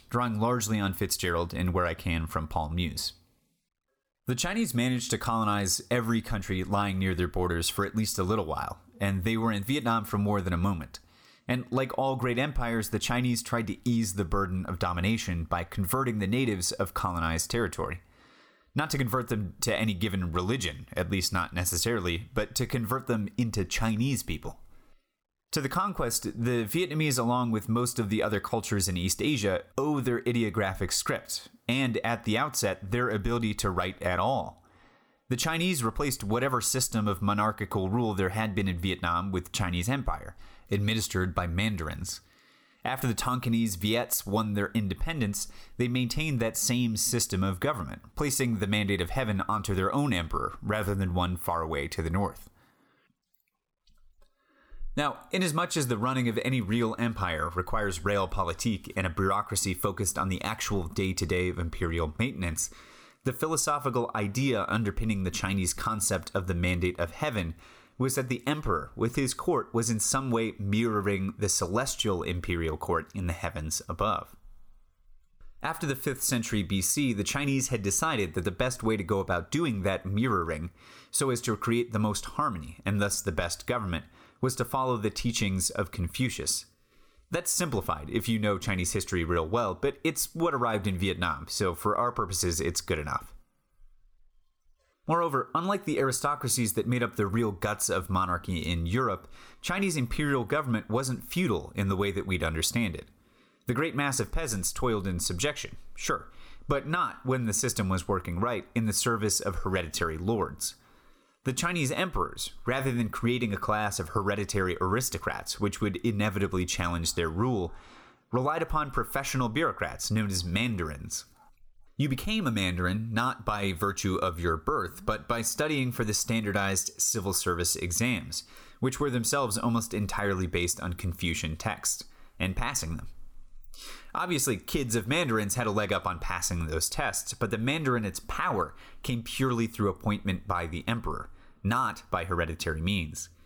drawing largely on Fitzgerald and Where I Can from Paul Mews. The Chinese managed to colonize every country lying near their borders for at least a little while, and they were in Vietnam for more than a moment. And like all great empires, the Chinese tried to ease the burden of domination by converting the natives of colonized territory. Not to convert them to any given religion, at least not necessarily, but to convert them into Chinese people. To the conquest, the Vietnamese, along with most of the other cultures in East Asia, owe their ideographic script, and at the outset, their ability to write at all. The Chinese replaced whatever system of monarchical rule there had been in Vietnam with Chinese Empire administered by Mandarins. After the Tonkinese Viets won their independence, they maintained that same system of government, placing the Mandate of Heaven onto their own emperor rather than one far away to the north. Now, inasmuch as the running of any real empire requires real politique and a bureaucracy focused on the actual day-to-day of imperial maintenance, the philosophical idea underpinning the Chinese concept of the Mandate of Heaven, was that the emperor with his court was in some way mirroring the celestial imperial court in the heavens above? After the 5th century BC, the Chinese had decided that the best way to go about doing that mirroring, so as to create the most harmony and thus the best government, was to follow the teachings of Confucius. That's simplified if you know Chinese history real well, but it's what arrived in Vietnam, so for our purposes, it's good enough. Moreover, unlike the aristocracies that made up the real guts of monarchy in Europe, Chinese imperial government wasn't feudal in the way that we'd understand it. The great mass of peasants toiled in subjection, sure, but not, when the system was working right, in the service of hereditary lords. The Chinese emperors, rather than creating a class of hereditary aristocrats which would inevitably challenge their rule, relied upon professional bureaucrats known as mandarins you became a mandarin not by virtue of your birth but by studying for the standardized civil service exams which were themselves almost entirely based on confucian texts and passing them obviously kids of mandarins had a leg up on passing those tests but the mandarin its power came purely through appointment by the emperor not by hereditary means